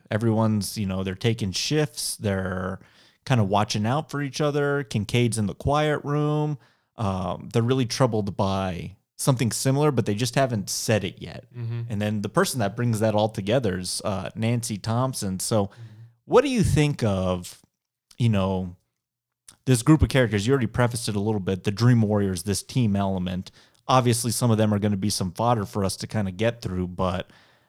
everyone's you know they're taking shifts they're kind of watching out for each other kincaid's in the quiet room um, they're really troubled by something similar but they just haven't said it yet mm-hmm. and then the person that brings that all together is uh, nancy thompson so mm-hmm. what do you think of you know this group of characters you already prefaced it a little bit the dream warriors this team element Obviously, some of them are going to be some fodder for us to kind of get through, but